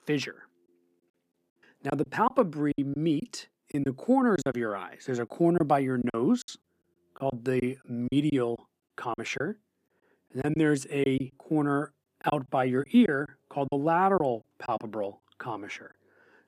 fissure. Now the palpebrae meet in the corners of your eyes. There's a corner by your nose called the medial commissure. And then there's a corner out by your ear called the lateral palpebral commissure.